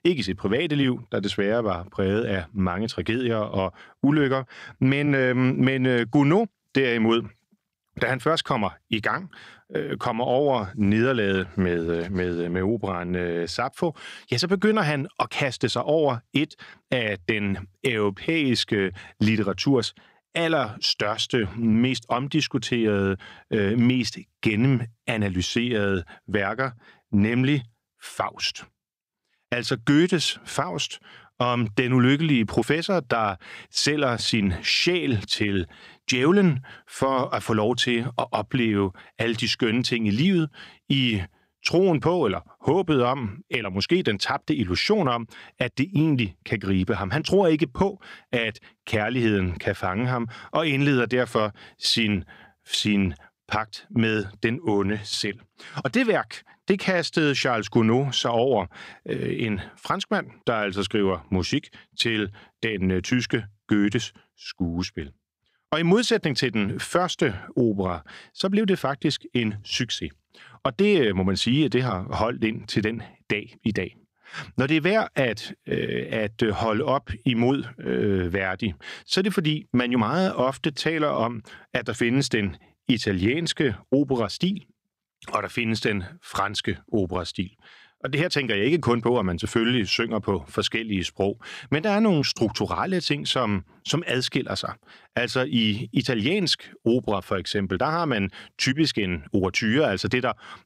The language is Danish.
ikke i sit private liv, der desværre var præget af mange tragedier og ulykker. Men, øh, men Gounod, derimod. Da han først kommer i gang, øh, kommer over nederlaget med med ubrændt med øh, Zapfo, ja, så begynder han at kaste sig over et af den europæiske litteraturs allerstørste, mest omdiskuterede, øh, mest gennemanalyserede værker, nemlig Faust. Altså Goethes Faust om den ulykkelige professor, der sælger sin sjæl til djævlen for at få lov til at opleve alle de skønne ting i livet, i troen på, eller håbet om, eller måske den tabte illusion om, at det egentlig kan gribe ham. Han tror ikke på, at kærligheden kan fange ham, og indleder derfor sin, sin pagt med den onde selv. Og det værk det kastede Charles Gounod sig over øh, en fransk mand, der altså skriver musik til den øh, tyske Goethes skuespil. Og i modsætning til den første opera, så blev det faktisk en succes. Og det øh, må man sige, at det har holdt ind til den dag i dag. Når det er værd at, øh, at holde op imod øh, værdig, så er det fordi, man jo meget ofte taler om, at der findes den italienske opera-stil. Og der findes den franske operastil. Og det her tænker jeg ikke kun på, at man selvfølgelig synger på forskellige sprog. Men der er nogle strukturelle ting, som, som adskiller sig. Altså i italiensk opera for eksempel, der har man typisk en overtyre, altså det, der